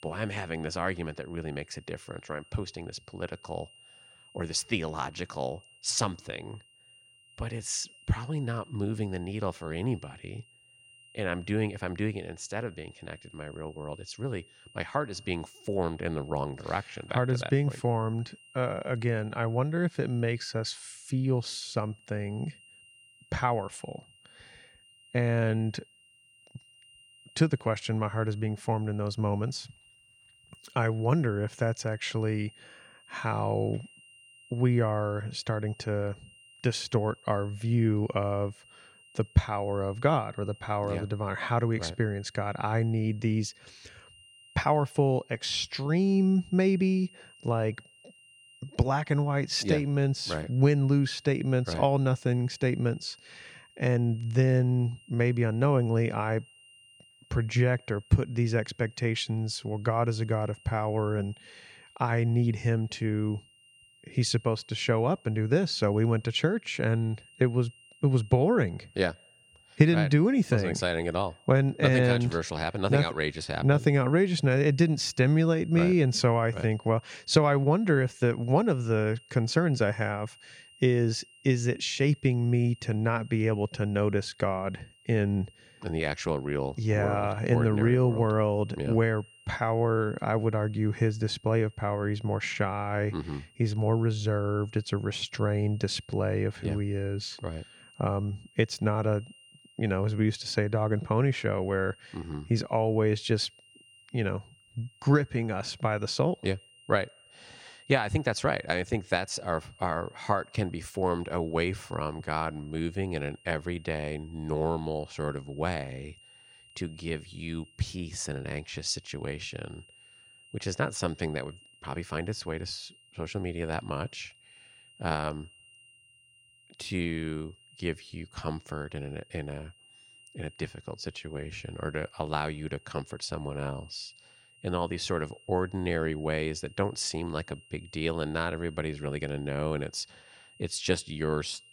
Boy, I'm having this argument that really makes a difference, or I'm posting this political or this theological something, but it's probably not moving the needle for anybody. And I'm doing if I'm doing it instead of being connected to my real world, it's really my heart is being formed in the wrong direction. Back heart is being point. formed uh, again. I wonder if it makes us feel something powerful. And to the question, my heart is being formed in those moments. I wonder if that's actually how we are starting to distort our view of the power of God or the power yeah. of the divine. How do we experience right. God? I need these powerful, extreme, maybe like black and white statements, yeah. right. win lose statements, right. all nothing statements. And then maybe unknowingly, I. Project or put these expectations. Well, God is a God of power, and I need Him to. He's supposed to show up and do this. So we went to church, and it was it was boring. Yeah, he didn't right. do anything. It wasn't exciting at all. When nothing controversial happened. Nothing noth- outrageous happened. Nothing outrageous. No, it didn't stimulate me, right. and so I right. think. Well, so I wonder if that one of the concerns I have is is it shaping me to not be able to notice God. In, in the actual real yeah world, in the real world, world yeah. where power i would argue his display of power he's more shy mm-hmm. he's more reserved it's a restrained display of who yeah. he is right um, it's not a you know as we used to say a dog and pony show where mm-hmm. he's always just you know gripping us by the soul yeah right yeah, I think that's right. I think that's our, our heart can be formed away from God moving in an everyday, normal sort of way to give you peace in an anxious situation, which is not something that would probably find its way to social media that much, um, to give you comfort in, an, in, a, in a difficult situation or to allow you to comfort someone else. In all these sort of ordinary ways that don't seem like a big deal, and not everybody's really going to know, and it's it's just your